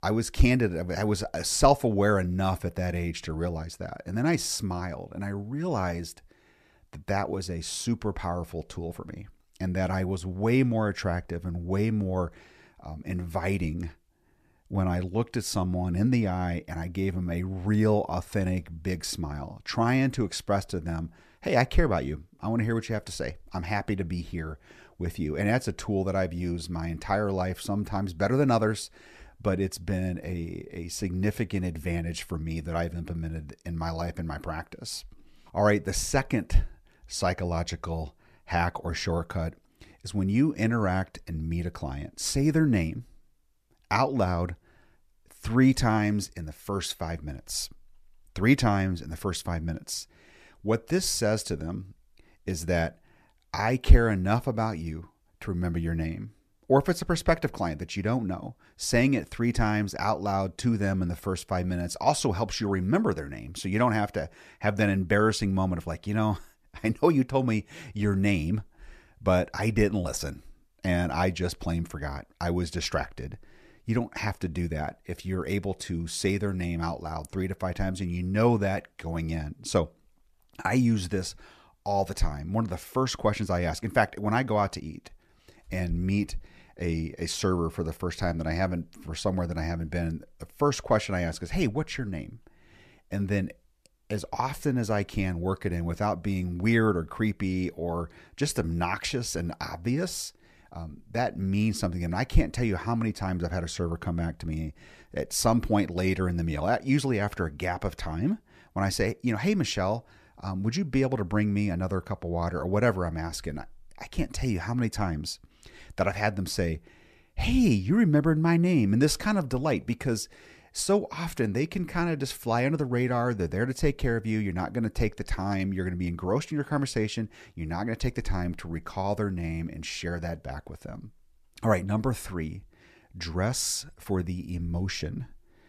I was candid, I was self aware enough at that age to realize that. And then I smiled and I realized that that was a super powerful tool for me and that I was way more attractive and way more um, inviting when I looked at someone in the eye and I gave them a real, authentic, big smile, trying to express to them, hey, I care about you. I want to hear what you have to say. I'm happy to be here with you. And that's a tool that I've used my entire life, sometimes better than others. But it's been a, a significant advantage for me that I've implemented in my life and my practice. All right, the second psychological hack or shortcut is when you interact and meet a client, say their name out loud three times in the first five minutes. Three times in the first five minutes. What this says to them is that I care enough about you to remember your name. Or if it's a prospective client that you don't know, saying it three times out loud to them in the first five minutes also helps you remember their name. So you don't have to have that embarrassing moment of like, you know, I know you told me your name, but I didn't listen and I just plain forgot. I was distracted. You don't have to do that if you're able to say their name out loud three to five times and you know that going in. So I use this all the time. One of the first questions I ask, in fact, when I go out to eat and meet, a, a server for the first time that I haven't for somewhere that I haven't been. The first question I ask is, "Hey, what's your name?" And then, as often as I can, work it in without being weird or creepy or just obnoxious and obvious. Um, that means something, and I can't tell you how many times I've had a server come back to me at some point later in the meal, usually after a gap of time, when I say, "You know, hey, Michelle, um, would you be able to bring me another cup of water or whatever I'm asking?" I, I can't tell you how many times. That I've had them say, Hey, you remembered my name. And this kind of delight because so often they can kind of just fly under the radar. They're there to take care of you. You're not going to take the time. You're going to be engrossed in your conversation. You're not going to take the time to recall their name and share that back with them. All right, number three, dress for the emotion